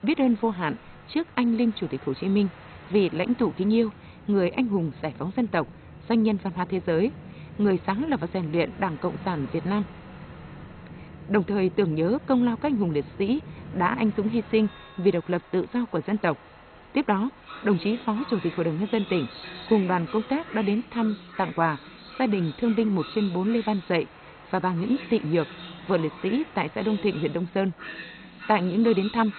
biết ơn vô hạn trước anh linh Chủ tịch Hồ Chí Minh vì lãnh tụ kính yêu, người anh hùng giải phóng dân tộc danh nhân văn hóa thế giới, người sáng lập và rèn luyện Đảng Cộng sản Việt Nam. Đồng thời tưởng nhớ công lao cách hùng liệt sĩ đã anh dũng hy sinh vì độc lập tự do của dân tộc. Tiếp đó, đồng chí Phó Chủ tịch Hội đồng Nhân dân tỉnh cùng đoàn công tác đã đến thăm, tặng quà gia đình thương binh 1 trên 4 Lê Văn Dậy và bà Nguyễn Tị Nhược, vợ liệt sĩ tại xã Đông Thịnh, huyện Đông Sơn. Tại những nơi đến thăm,